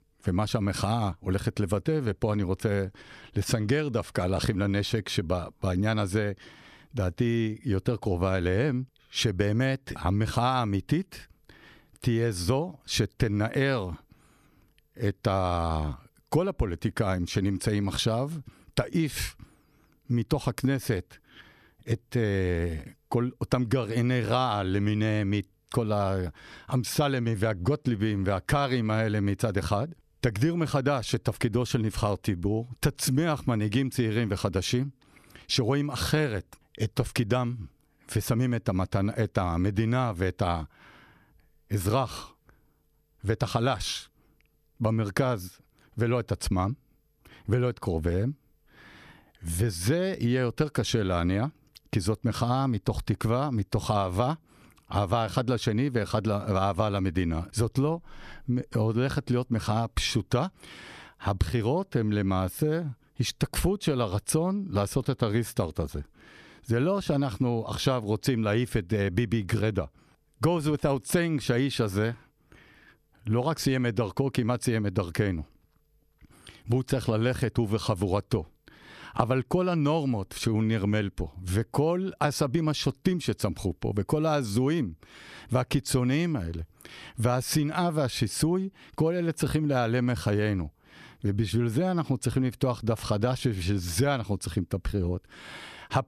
ומה שהמחאה הולכת לבטא, ופה אני רוצה לסנגר דווקא לאחים לנשק, שבעניין שבע... הזה דעתי יותר קרובה אליהם, שבאמת המחאה האמיתית תהיה זו שתנער את ה... כל הפוליטיקאים שנמצאים עכשיו, תעיף מתוך הכנסת את... כל אותם גרעיני רעל למיניהם מכל האמסלמים והגוטליבים והקארים האלה מצד אחד, תגדיר מחדש את תפקידו של נבחר ציבור, תצמיח מנהיגים צעירים וחדשים שרואים אחרת את תפקידם ושמים את, המתנה, את המדינה ואת האזרח ואת החלש במרכז ולא את עצמם ולא את קרוביהם, וזה יהיה יותר קשה להניע. כי זאת מחאה מתוך תקווה, מתוך אהבה, אהבה אחד לשני ואהבה לא... למדינה. זאת לא הולכת להיות מחאה פשוטה. הבחירות הן למעשה השתקפות של הרצון לעשות את הריסטארט הזה. זה לא שאנחנו עכשיו רוצים להעיף את ביבי uh, גרדה. Goes without things, שהאיש הזה לא רק סיים את דרכו, כמעט סיים את דרכנו. והוא צריך ללכת, הוא וחבורתו. אבל כל הנורמות שהוא נרמל פה, וכל הסבים השוטים שצמחו פה, וכל ההזויים והקיצוניים האלה, והשנאה והשיסוי, כל אלה צריכים להיעלם מחיינו. ובשביל זה אנחנו צריכים לפתוח דף חדש, ובשביל זה אנחנו צריכים את הבחירות.